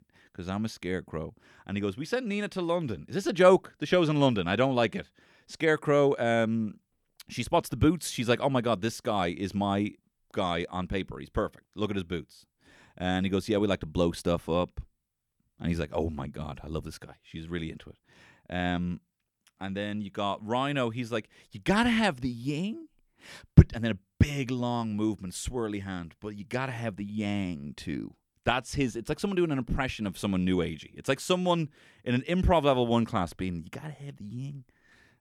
because I'm a scarecrow. And he goes, "We sent Nina to London. Is this a joke? The show's in London. I don't like it." Scarecrow. Um, she spots the boots. She's like, "Oh my god, this guy is my guy on paper. He's perfect. Look at his boots." And he goes, "Yeah, we like to blow stuff up." And he's like, "Oh my god, I love this guy. She's really into it." Um, and then you got Rhino. He's like, "You got to have the yang, but and then a big long movement, swirly hand, but you got to have the yang too." That's his it's like someone doing an impression of someone new agey. It's like someone in an improv level 1 class being, "You got to have the yang."